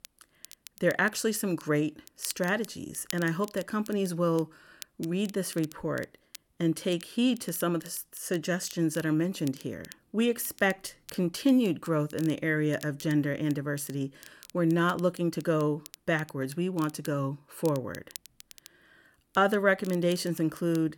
There are actually some great strategies, and I hope that companies will read this report and take heed to some of the suggestions that are mentioned here. We expect continued growth in the area of gender and diversity. We're not looking to go backwards. We want to go forward. Other recommendations include